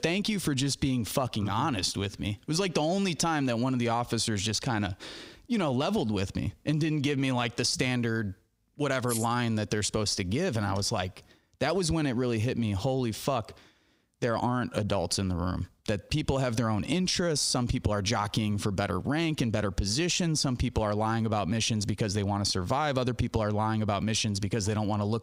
thank you for just being fucking honest with me. It was like the only time that one of the officers just kind of, you know, leveled with me and didn't give me like the standard whatever line that they're supposed to give and i was like that was when it really hit me holy fuck there aren't adults in the room that people have their own interests some people are jockeying for better rank and better positions. some people are lying about missions because they want to survive other people are lying about missions because they don't want to